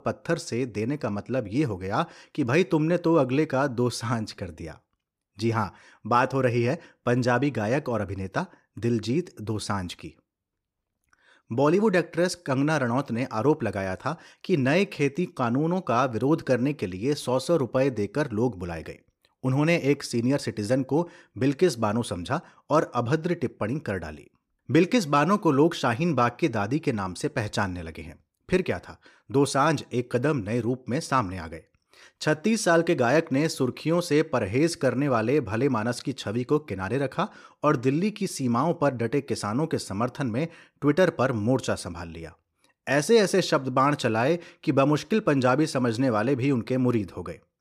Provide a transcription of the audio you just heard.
पत्थर से देने का मतलब यह हो गया कि भाई तुमने तो अगले का दोसांज कर दिया जी हां बात हो रही है पंजाबी गायक और अभिनेता दिलजीत दोसांझ की बॉलीवुड एक्ट्रेस कंगना रनौत ने आरोप लगाया था कि नए खेती कानूनों का विरोध करने के लिए सौ सौ रुपए देकर लोग बुलाए गए उन्होंने एक सीनियर सिटीजन को बिल्किस बानो समझा और अभद्र टिप्पणी कर डाली बिल्किस बानो को लोग शाहीन बाग के दादी के नाम से पहचानने लगे हैं फिर क्या था दो सांझ एक कदम नए रूप में सामने आ गए छत्तीस साल के गायक ने सुर्खियों से परहेज करने वाले भले मानस की छवि को किनारे रखा और दिल्ली की सीमाओं पर डटे किसानों के समर्थन में ट्विटर पर मोर्चा संभाल लिया ऐसे ऐसे शब्द बाढ़ चलाए कि बमुश्किल पंजाबी समझने वाले भी उनके मुरीद हो गए